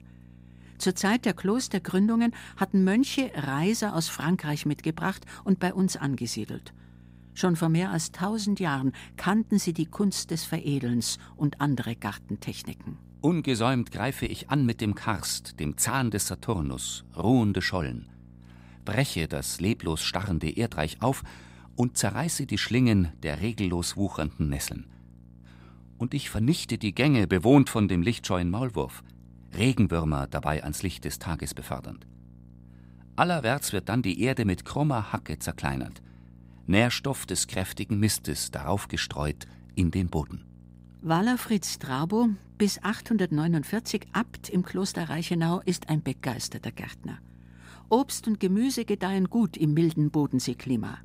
Zur Zeit der Klostergründungen hatten Mönche Reiser aus Frankreich mitgebracht und bei uns angesiedelt. Schon vor mehr als tausend Jahren kannten sie die Kunst des Veredelns und andere Gartentechniken. Ungesäumt greife ich an mit dem Karst, dem Zahn des Saturnus, ruhende Schollen. Breche das leblos starrende Erdreich auf und zerreiße die Schlingen der regellos wuchernden Nesseln. Und ich vernichte die Gänge, bewohnt von dem lichtscheuen Maulwurf, Regenwürmer dabei ans Licht des Tages befördernd. Allerwärts wird dann die Erde mit krummer Hacke zerkleinert, Nährstoff des kräftigen Mistes darauf gestreut in den Boden. Wallafritz Strabo, bis 849, Abt im Kloster Reichenau, ist ein begeisterter Gärtner. Obst und Gemüse gedeihen gut im milden Bodenseeklima.